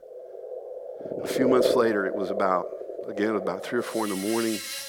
A few months later, it was about, again, about three or four in the morning,